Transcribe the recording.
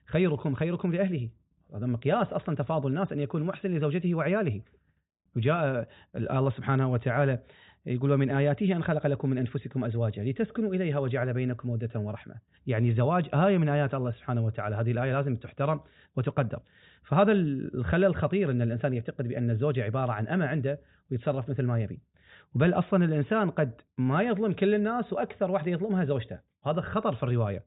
خيركم خيركم لاهله هذا مقياس اصلا تفاضل الناس ان يكون محسن لزوجته وعياله وجاء الله سبحانه وتعالى يقول ومن اياته ان خلق لكم من انفسكم ازواجا لتسكنوا اليها وجعل بينكم موده ورحمه يعني زواج ايه من ايات الله سبحانه وتعالى هذه الايه لازم تحترم وتقدر فهذا الخلل الخطير ان الانسان يعتقد بان الزوجه عباره عن امه عنده ويتصرف مثل ما يبي بل اصلا الانسان قد ما يظلم كل الناس واكثر واحده يظلمها زوجته هذا خطر في الروايه